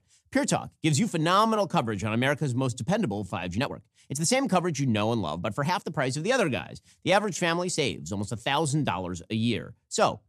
Pure Talk gives you phenomenal coverage on America's most dependable 5G network. It's the same coverage you know and love, but for half the price of the other guys. The average family saves almost $1,000 a year. So...